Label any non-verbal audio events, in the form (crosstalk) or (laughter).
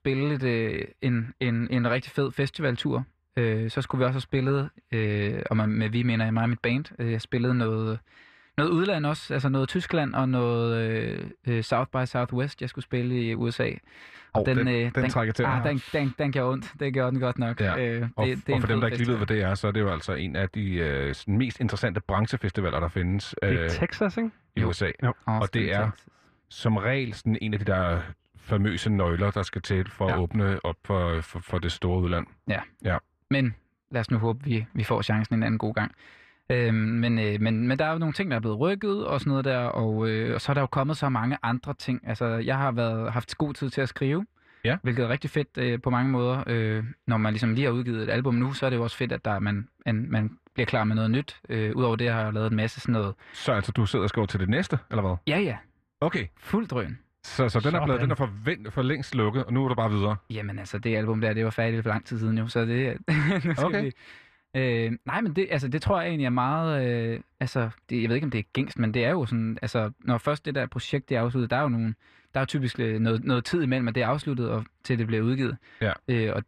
det, en en en rigtig fed festivaltur. Øh, så skulle vi også have spillet øh, og man, med vi mener i meget mit band øh, spillede noget noget udland også, altså noget Tyskland og noget øh, South by Southwest, jeg skulle spille i USA. Oh, den, den, øh, den, den trækker til. Ah, den den, den, den gør ondt. Det gør den godt nok. Ja. Øh, det, og For dem, der ikke lige ved, hvad det er, så er det jo altså en af de øh, sådan mest interessante branchefestivaler, der findes. Øh, det er Texasing? I USA. Jo. Jo. Og det er som regel sådan en af de der famøse nøgler, der skal til for at ja. åbne op for, for, for det store udland. Ja. Ja. Men lad os nu håbe, at vi, vi får chancen en anden god gang. Øhm, men, men, men der er jo nogle ting, der er blevet rykket og sådan noget der, og, øh, og så er der jo kommet så mange andre ting. Altså, jeg har været, haft god tid til at skrive, ja. hvilket er rigtig fedt øh, på mange måder. Øh, når man ligesom lige har udgivet et album nu, så er det jo også fedt, at der er man, en, man bliver klar med noget nyt, øh, udover det, at jeg har lavet en masse sådan noget. Så altså, du sidder og skriver til det næste, eller hvad? Ja, ja. Okay. Fuld drøn. Så, så, den, så er blevet, den er blevet den er for længst lukket, og nu er du bare videre? Jamen altså, det album der, det var færdigt for lang tid siden jo, så det er... (laughs) <okay. laughs> Øh, nej, men det, altså, det tror jeg egentlig er meget, øh, altså, det, jeg ved ikke, om det er gængst, men det er jo sådan, altså, når først det der projekt, det er afsluttet, der er jo nogen, der er jo typisk noget, noget tid imellem, at det er afsluttet og til det bliver udgivet. Ja. Øh, og